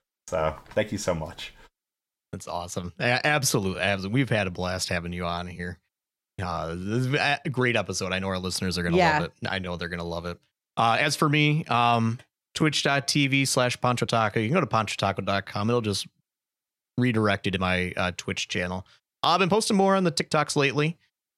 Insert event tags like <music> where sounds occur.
<laughs> so thank you so much. That's awesome. Absolutely, absolute. we've had a blast having you on here. Uh, this is a great episode. I know our listeners are going to yeah. love it. I know they're going to love it. Uh, as for me, um, twitch.tv slash poncho taco. You can go to poncho taco.com. It'll just redirect you to my uh, Twitch channel. Uh, I've been posting more on the TikToks lately.